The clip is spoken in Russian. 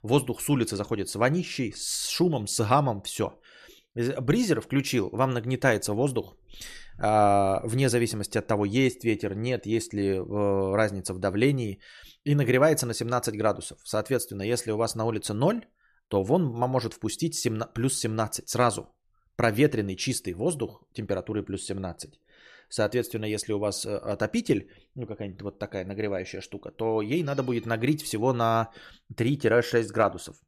воздух с улицы заходит с вонищей, с шумом, с гамом, все. Бризер включил, вам нагнетается воздух, Вне зависимости от того, есть ветер, нет, есть ли разница в давлении И нагревается на 17 градусов Соответственно, если у вас на улице 0, то он может впустить 7, плюс 17 сразу Проветренный чистый воздух температурой плюс 17 Соответственно, если у вас отопитель, ну какая-нибудь вот такая нагревающая штука То ей надо будет нагреть всего на 3-6 градусов